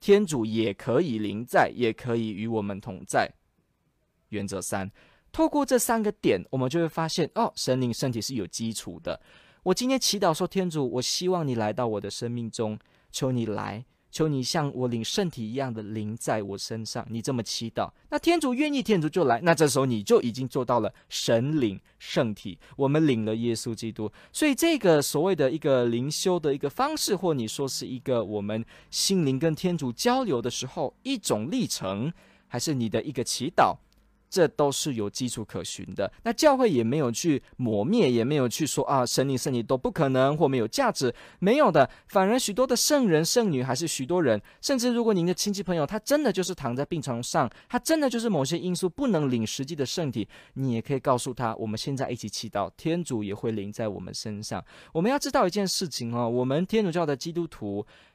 天主也可以灵在，也可以与我们同在，原则三。透过这三个点，我们就会发现，哦，神灵圣体是有基础的。我今天祈祷说，天主，我希望你来到我的生命中，求你来，求你像我领圣体一样的灵在我身上。你这么祈祷，那天主愿意，天主就来。那这时候你就已经做到了神领圣体，我们领了耶稣基督。所以，这个所谓的一个灵修的一个方式，或你说是一个我们心灵跟天主交流的时候一种历程，还是你的一个祈祷。这都是有基础可循的，那教会也没有去磨灭，也没有去说啊，神灵圣礼都不可能或没有价值，没有的，反而许多的圣人圣女还是许多人，甚至如果您的亲戚朋友他真的就是躺在病床上，他真的就是某些因素不能领实际的圣体，你也可以告诉他，我们现在一起祈祷，天主也会临在我们身上。我们要知道一件事情哦，我们天主教的基督徒。